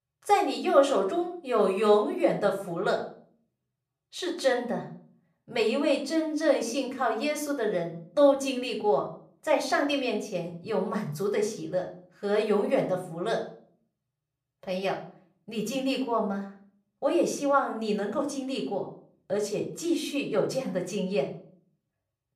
在你右手中有永远的福乐。”是真的，每一位真正信靠耶稣的人都经历过在上帝面前有满足的喜乐和永远的福乐。朋友，你经历过吗？我也希望你能够经历过，而且继续有这样的经验